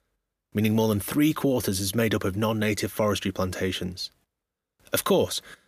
meaning more than three quarters is made up of non native forestry plantations. Of course,